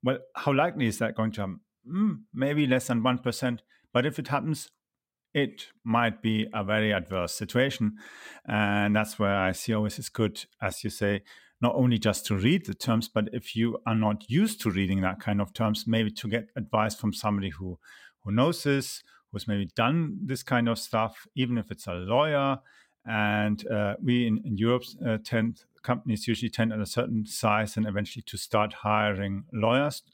well, how likely is that going to happen? Mm, maybe less than 1%. But if it happens, it might be a very adverse situation. And that's where I see always as good, as you say, not only just to read the terms, but if you are not used to reading that kind of terms, maybe to get advice from somebody who, who knows this, who's maybe done this kind of stuff, even if it's a lawyer. And uh, we in, in Europe uh, tend companies usually tend at a certain size and eventually to start hiring lawyers